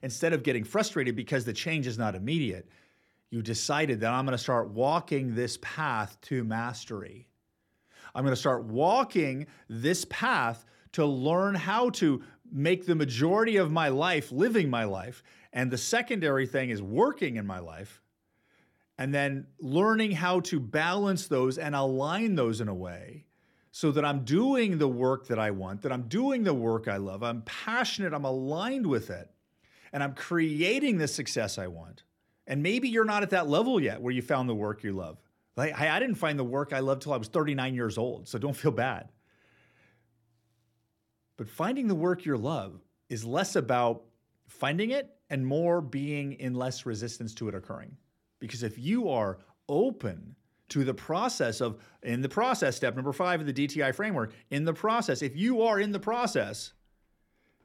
instead of getting frustrated because the change is not immediate, you decided that I'm gonna start walking this path to mastery? I'm gonna start walking this path to learn how to make the majority of my life living my life and the secondary thing is working in my life and then learning how to balance those and align those in a way so that I'm doing the work that I want that I'm doing the work I love I'm passionate I'm aligned with it and I'm creating the success I want and maybe you're not at that level yet where you found the work you love like I I didn't find the work I loved till I was 39 years old so don't feel bad but finding the work you love is less about Finding it and more being in less resistance to it occurring. Because if you are open to the process of, in the process, step number five of the DTI framework, in the process, if you are in the process